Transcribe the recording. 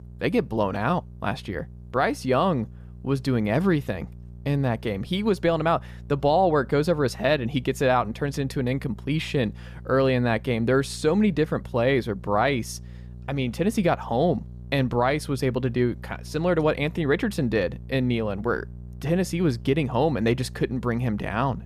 they get blown out last year. Bryce Young was doing everything in that game. He was bailing him out the ball where it goes over his head and he gets it out and turns it into an incompletion early in that game. There are so many different plays or Bryce. I mean, Tennessee got home and Bryce was able to do similar to what Anthony Richardson did in Nealon. where Tennessee was getting home and they just couldn't bring him down.